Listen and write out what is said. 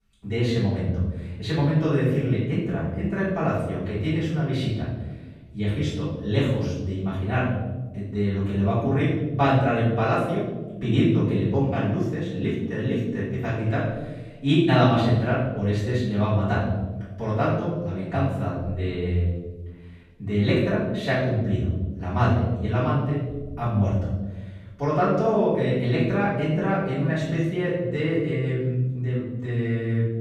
de ese momento, ese momento de decirle entra, entra en palacio, que tienes una visita, y Egisto lejos de imaginar de lo que le va a ocurrir, va a entrar en palacio pidiendo que le pongan luces lichte, lichte, empieza a gritar y nada más entrar, Orestes le va a matar, por lo tanto, la venganza de, de Electra se ha cumplido la madre y el amante han muerto por lo tanto, Electra entra en una especie de, de, de